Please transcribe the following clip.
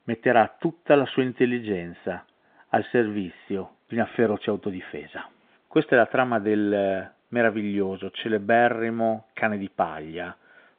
metterà tutta la sua intelligenza al servizio di una feroce autodifesa. Questa è la trama del meraviglioso, celeberrimo Cane di Paglia,